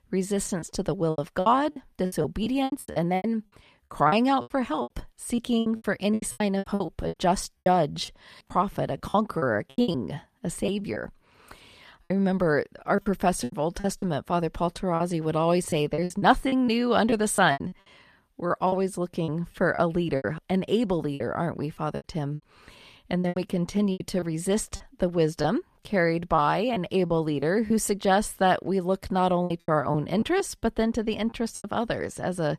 resistance to the will of God, disobedience, and then crying out for help, seeking for any sign of hope a just judge, prophet, a conqueror, a king, a savior. I remember our professor of Old Testament, Father Paul Tarazi, would always say, There's nothing new under the sun. We're always looking for a leader, an able leader, aren't we, Father Tim? And then we continue to resist the wisdom carried by an able leader who suggests that we look not only to our own interests, but then to the interests of others, as a